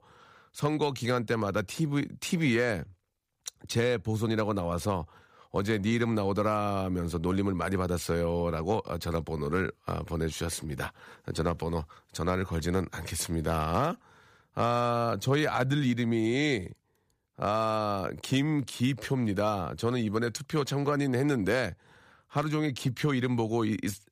선거 기간 때마다 TV, TV에 제보선이라고 나와서 어제 네 이름 나오더라 하면서 놀림을 많이 받았어요. 라고 전화번호를 보내주셨습니다. 전화번호, 전화를 걸지는 않겠습니다. 아, 저희 아들 이름이, 아, 김기표입니다. 저는 이번에 투표 참관인 했는데, 하루종일 기표 이름 보고